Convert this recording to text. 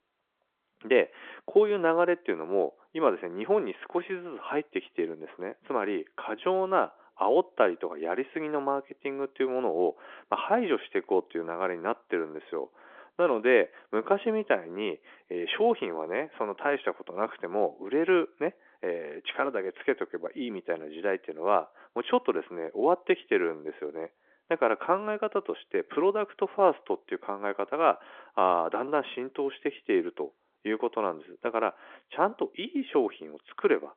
。で、こういう流れっていうのも、今ですね、日本に少しずつ入ってきているんですね。つまり、過剰な、煽ったりとかやりすぎのマーケティングっていうものを排除していこうっていう流れになってるんですよ。なので昔みたいに商品はね、その大したことなくても売れるね、えー、力だけつけておけばいいみたいな時代っていうのはもうちょっとですね、終わってきてるんですよね。だから考え方としてプロダクトファーストっていう考え方があだんだん浸透してきているということなんです。だからちゃんといい商品を作れば